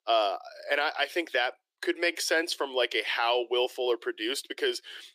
uh and i i think that could make sense from like a how will fuller produced because